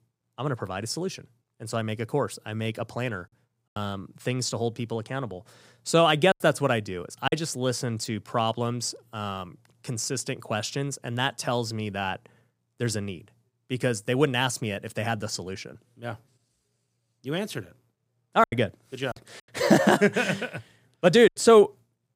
i'm going to provide a solution and so i make a course i make a planner um, things to hold people accountable so i guess that's what i do is i just listen to problems um, consistent questions and that tells me that there's a need because they wouldn't ask me it if they had the solution yeah you answered it all right good good job but dude so